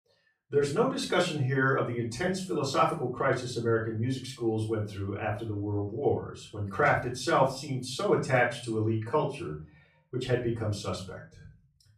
there's no discussion here of the intense philosophical crisis American music schools went through after the World Wars, when craft itself seemed so attached to elite culture, which had become suspect.